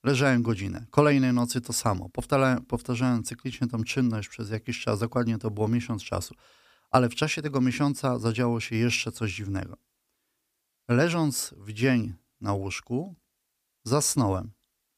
Leżałem godzinę. Kolejnej nocy to samo. Powtarzałem, powtarzałem cyklicznie tą czynność przez jakiś czas, dokładnie to było miesiąc czasu. Ale w czasie tego miesiąca zadziało się jeszcze coś dziwnego. Leżąc w dzień na łóżku, zasnąłem.